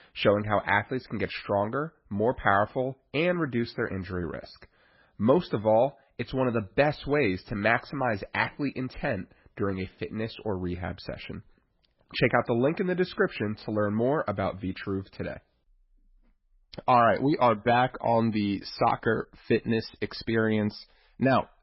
showing how athletes can get stronger, more powerful, and reduce their injury risk. Most of all, it's one of the best ways to maximize athlete intent during a fitness or rehab session. Check out the link in the description to learn more about Vitruv today. All right, we are back on the soccer fitness experience. Now,